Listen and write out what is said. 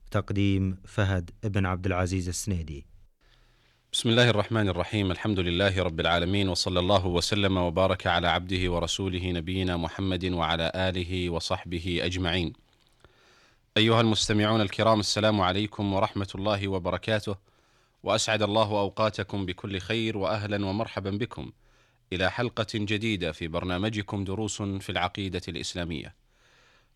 تقديم فهد بن عبد العزيز السنيدي بسم الله الرحمن الرحيم، الحمد لله رب العالمين وصلى الله وسلم وبارك على عبده ورسوله نبينا محمد وعلى آله وصحبه أجمعين أيها المستمعون الكرام السلام عليكم ورحمة الله وبركاته وأسعد الله أوقاتكم بكل خير وأهلا ومرحبا بكم إلى حلقة جديدة في برنامجكم دروس في العقيدة الإسلامية